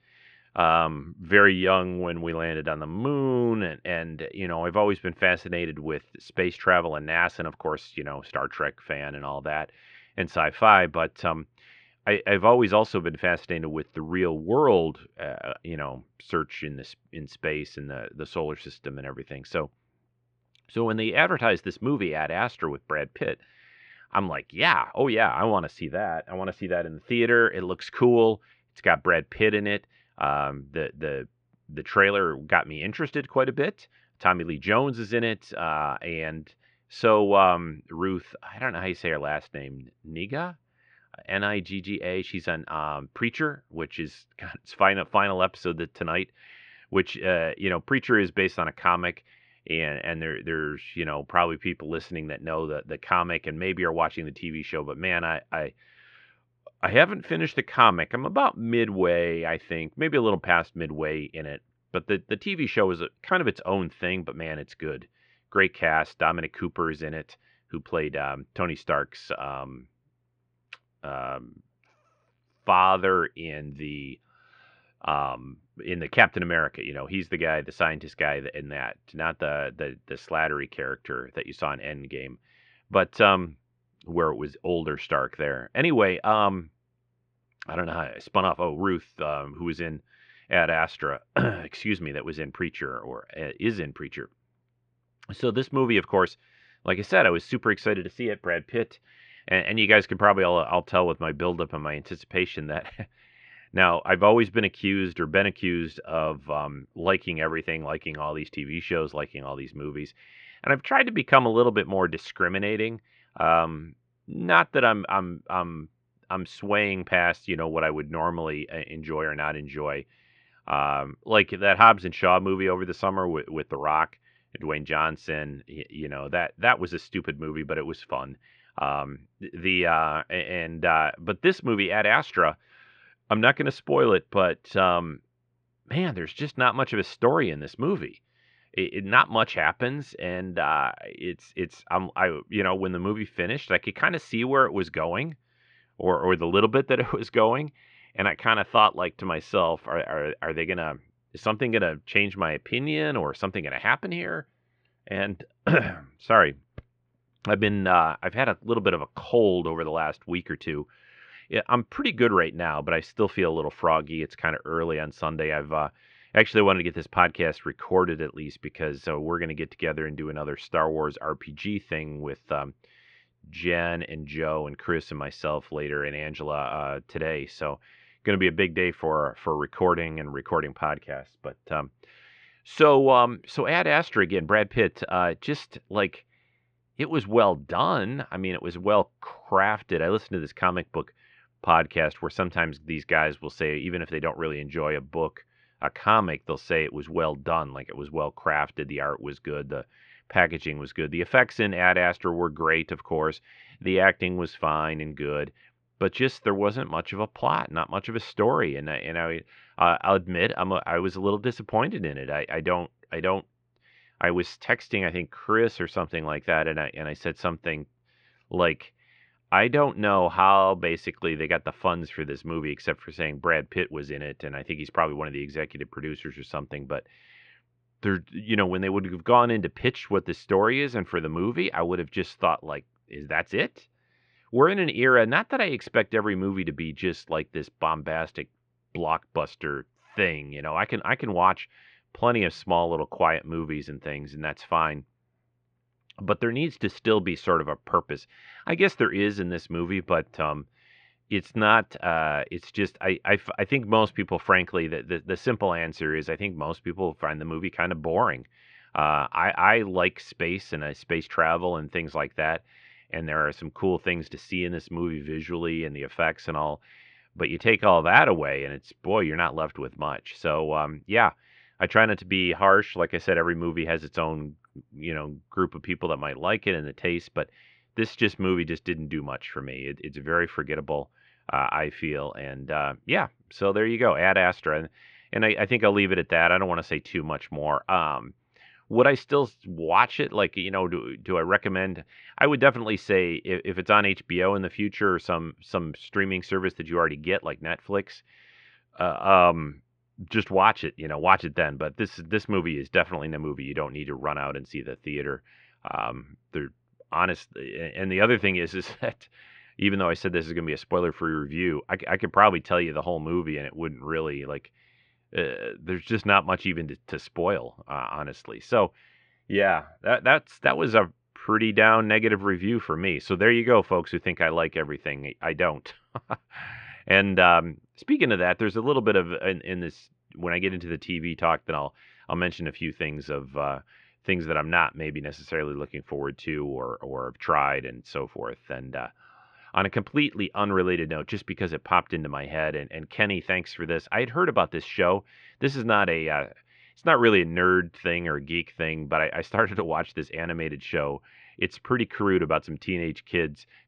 um Very young when we landed on the moon, and, and you know, I've always been fascinated with space travel and NASA, and of course, you know, Star Trek fan and all that, and sci-fi. But um, I, I've always also been fascinated with the real world, uh, you know, search in this in space and the the solar system and everything. So, so when they advertised this movie at Astor with Brad Pitt, I'm like, yeah, oh yeah, I want to see that. I want to see that in the theater. It looks cool. It's got Brad Pitt in it um the the the trailer got me interested quite a bit Tommy Lee Jones is in it uh and so um Ruth I don't know how you say her last name Niga N I G G A she's on, um preacher which is God, its fine, final episode of tonight which uh you know preacher is based on a comic and and there there's you know probably people listening that know the the comic and maybe are watching the TV show but man I I I haven't finished the comic. I'm about midway, I think, maybe a little past midway in it. But the the TV show is a, kind of its own thing. But man, it's good, great cast. Dominic Cooper is in it, who played um, Tony Stark's um, um, father in the um, in the Captain America. You know, he's the guy, the scientist guy in that, not the the the slattery character that you saw in Endgame. But um, where it was older Stark there. Anyway, um, I don't know how I spun off. Oh, Ruth, um, who was in at Astra, excuse me, that was in Preacher or uh, is in Preacher. So this movie, of course, like I said, I was super excited to see it, Brad Pitt. And, and you guys can probably, all, I'll tell with my buildup and my anticipation that, now I've always been accused or been accused of um, liking everything, liking all these TV shows, liking all these movies. And I've tried to become a little bit more discriminating um, not that I'm I'm I'm I'm swaying past you know what I would normally enjoy or not enjoy, um like that Hobbs and Shaw movie over the summer with with The Rock, Dwayne Johnson, you know that that was a stupid movie but it was fun, um the uh and uh but this movie at Astra, I'm not going to spoil it but um man there's just not much of a story in this movie. It, it not much happens. And, uh, it's, it's, I'm, um, I, you know, when the movie finished, I could kind of see where it was going or or the little bit that it was going. And I kind of thought, like to myself, are, are, are they going to, is something going to change my opinion or something going to happen here? And, sorry, I've been, uh, I've had a little bit of a cold over the last week or two. Yeah, I'm pretty good right now, but I still feel a little froggy. It's kind of early on Sunday. I've, uh, Actually, I wanted to get this podcast recorded at least because uh, we're going to get together and do another Star Wars RPG thing with um, Jen and Joe and Chris and myself later and Angela uh, today. So, going to be a big day for for recording and recording podcasts. But um, So, um, so, add Astra again. Brad Pitt, uh, just like it was well done. I mean, it was well crafted. I listened to this comic book podcast where sometimes these guys will say, even if they don't really enjoy a book, a comic, they'll say it was well done, like it was well crafted. The art was good, the packaging was good, the effects in Ad Astra were great, of course. The acting was fine and good, but just there wasn't much of a plot, not much of a story. And I, and I uh, I'll admit I'm a, I was a little disappointed in it. I I don't I don't I was texting I think Chris or something like that, and I and I said something like. I don't know how basically they got the funds for this movie, except for saying Brad Pitt was in it. And I think he's probably one of the executive producers or something. But, they're, you know, when they would have gone in to pitch what the story is and for the movie, I would have just thought, like, is that's it? We're in an era, not that I expect every movie to be just like this bombastic blockbuster thing. You know, I can I can watch plenty of small little quiet movies and things and that's fine but there needs to still be sort of a purpose i guess there is in this movie but um, it's not uh, it's just i I, f- I think most people frankly the, the the simple answer is i think most people find the movie kind of boring uh, i i like space and i space travel and things like that and there are some cool things to see in this movie visually and the effects and all but you take all that away and it's boy you're not left with much so um yeah i try not to be harsh like i said every movie has its own you know group of people that might like it and the taste but this just movie just didn't do much for me it, it's very forgettable uh, I feel and uh yeah so there you go add Astra and, and I, I think I'll leave it at that I don't want to say too much more um would I still watch it like you know do, do I recommend I would definitely say if, if it's on HBO in the future or some some streaming service that you already get like Netflix uh, um just watch it you know watch it then but this this movie is definitely in movie you don't need to run out and see the theater um they're honest and the other thing is is that even though i said this is gonna be a spoiler free review I, I could probably tell you the whole movie and it wouldn't really like uh, there's just not much even to, to spoil uh, honestly so yeah that, that's that was a pretty down negative review for me so there you go folks who think i like everything i don't And, um, speaking of that, there's a little bit of, in, in this, when I get into the TV talk, then I'll, I'll mention a few things of, uh, things that I'm not maybe necessarily looking forward to or, or have tried and so forth. And, uh. On a completely unrelated note, just because it popped into my head, and, and Kenny, thanks for this. I had heard about this show. This is not a, uh, it's not really a nerd thing or a geek thing, but I, I started to watch this animated show. It's pretty crude about some teenage kids